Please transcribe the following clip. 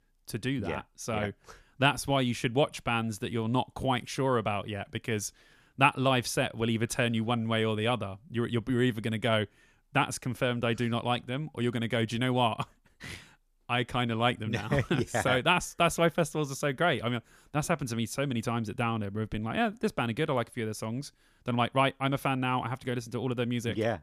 to do that. Yeah. So yeah. that's why you should watch bands that you're not quite sure about yet, because that live set will either turn you one way or the other. You're you're either going to go, that's confirmed, I do not like them, or you're going to go, do you know what? I kind of like them now. so that's that's why festivals are so great. I mean, that's happened to me so many times at Downer. Where I've been like, yeah, this band are good. I like a few of their songs. Then I'm like, right, I'm a fan now. I have to go listen to all of their music. Yeah.